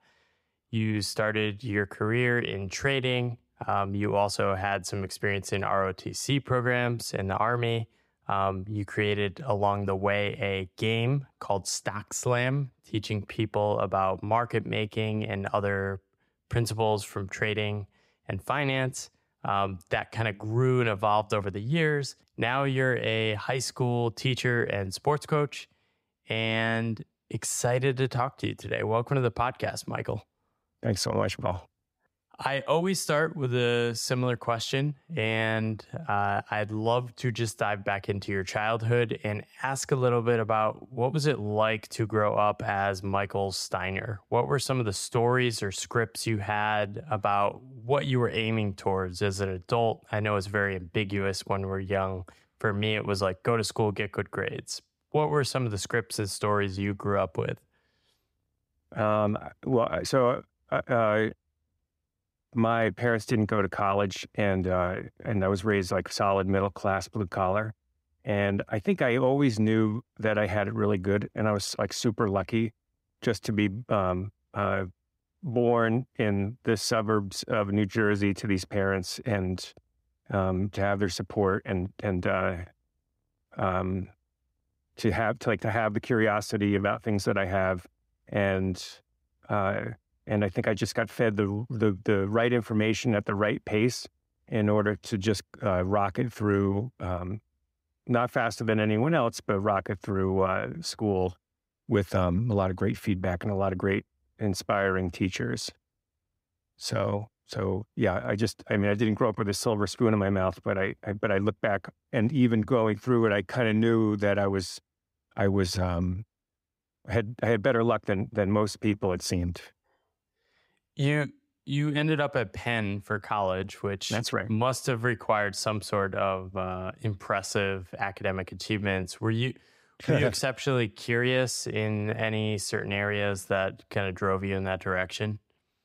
You started your career in trading, um, you also had some experience in ROTC programs in the army. Um, you created along the way a game called Stock Slam, teaching people about market making and other principles from trading and finance. Um, that kind of grew and evolved over the years. Now you're a high school teacher and sports coach, and excited to talk to you today. Welcome to the podcast, Michael. Thanks so much, Paul i always start with a similar question and uh, i'd love to just dive back into your childhood and ask a little bit about what was it like to grow up as michael steiner what were some of the stories or scripts you had about what you were aiming towards as an adult i know it's very ambiguous when we're young for me it was like go to school get good grades what were some of the scripts and stories you grew up with um, well so i, I, I... My parents didn't go to college and uh and I was raised like solid middle class blue collar and I think I always knew that I had it really good and I was like super lucky just to be um uh born in the suburbs of New Jersey to these parents and um to have their support and and uh um to have to like to have the curiosity about things that I have and uh and i think i just got fed the, the the right information at the right pace in order to just uh, rock it through um, not faster than anyone else but rock it through uh, school with um, a lot of great feedback and a lot of great inspiring teachers so so yeah i just i mean i didn't grow up with a silver spoon in my mouth but i, I but i looked back and even going through it i kind of knew that i was i was um, I had i had better luck than than most people it seemed you you ended up at Penn for college, which That's right. must have required some sort of uh, impressive academic achievements. Were, you, were yeah. you exceptionally curious in any certain areas that kind of drove you in that direction?